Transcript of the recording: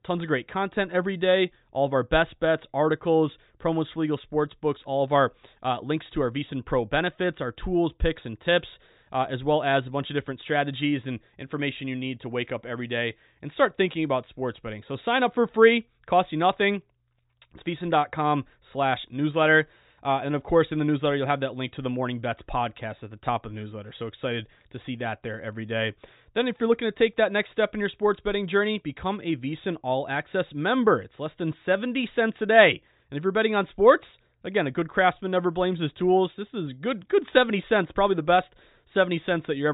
tons of great content every day. All of our best bets articles, promos for legal sports books, all of our uh, links to our Veasan Pro benefits, our tools, picks and tips. Uh, as well as a bunch of different strategies and information you need to wake up every day and start thinking about sports betting. So sign up for free, costs you nothing. It's VisaN.com slash newsletter. Uh, and of course in the newsletter you'll have that link to the Morning Bets podcast at the top of the newsletter. So excited to see that there every day. Then if you're looking to take that next step in your sports betting journey, become a vison all access member. It's less than 70 cents a day. And if you're betting on sports, again a good craftsman never blames his tools. This is good good 70 cents, probably the best $0.70 cents that you're